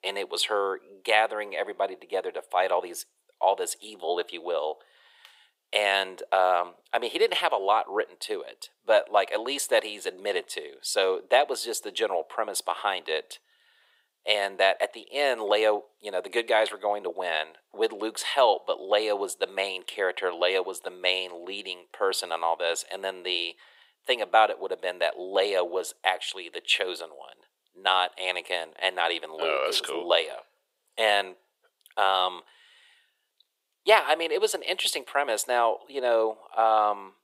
and it was her gathering everybody together to fight all these all this evil, if you will, and um, I mean, he didn't have a lot written to it, but like at least that he's admitted to. So that was just the general premise behind it, and that at the end, Leo, you know, the good guys were going to win with Luke's help. But Leia was the main character. Leia was the main leading person on all this. And then the thing about it would have been that Leia was actually the chosen one, not Anakin, and not even Luke. Oh, that's it was cool. Leia and um. Yeah, I mean, it was an interesting premise. Now, you know, um,